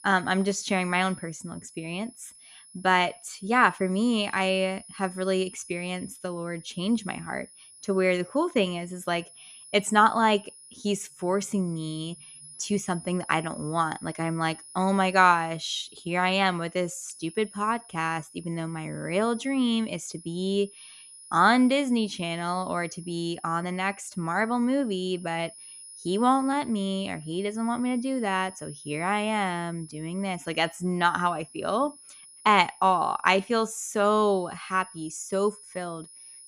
Um, i'm just sharing my own personal experience but yeah for me i have really experienced the lord change my heart to where the cool thing is is like it's not like he's forcing me to something that i don't want like i'm like oh my gosh here i am with this stupid podcast even though my real dream is to be on disney channel or to be on the next marvel movie but he won't let me, or he doesn't want me to do that. So here I am doing this. Like, that's not how I feel at all. I feel so happy, so filled,